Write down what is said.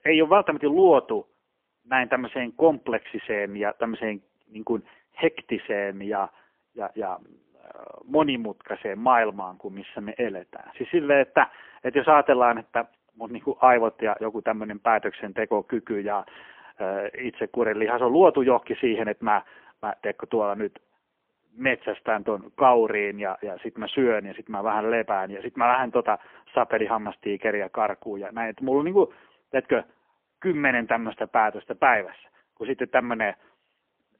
ei ole välttämättä luotu näin tämmöiseen kompleksiseen ja tämmöiseen niin kuin hektiseen ja, ja, ja, monimutkaiseen maailmaan kuin missä me eletään. Siis sille, että, että, jos ajatellaan, että mun niin aivot ja joku tämmöinen päätöksentekokyky ja itse kuuden lihas on luotu johonkin siihen, että mä, mä teekö tuolla nyt metsästään tuon kauriin ja, ja sitten mä syön ja sitten mä vähän lepään ja sitten mä lähden tuota sapelihammastiikeriä ja karkuun ja näin. mulla Tiedätkö, kymmenen tämmöistä päätöstä päivässä, kun sitten tämmöinen